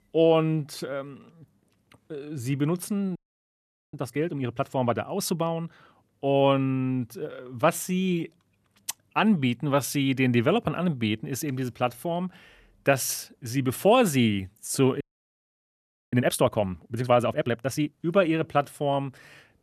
und ähm, sie benutzen das Geld, um ihre Plattform weiter auszubauen. Und äh, was sie anbieten, was sie den Developern anbieten, ist eben diese Plattform, dass sie, bevor sie zu, in den App Store kommen, beziehungsweise auf App Lab, dass sie über ihre plattform